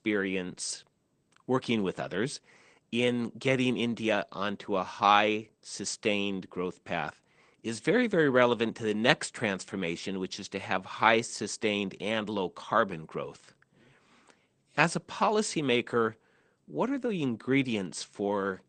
working with others. In getting India onto a high, sustained growth path is very, very relevant to the next transformation, which is to have high, sustained, and low carbon growth. As a policymaker, what are the ingredients for